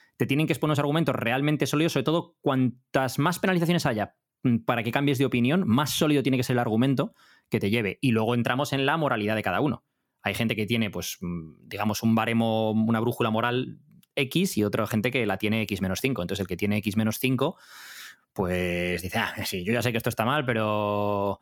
Te tienen que exponer los argumentos realmente sólidos, sobre todo cuantas más penalizaciones haya. Para que cambies de opinión, más sólido tiene que ser el argumento que te lleve. Y luego entramos en la moralidad de cada uno. Hay gente que tiene, pues, digamos, un baremo, una brújula moral X y otra gente que la tiene X menos 5. Entonces, el que tiene X menos 5, pues dice, ah, sí, yo ya sé que esto está mal, pero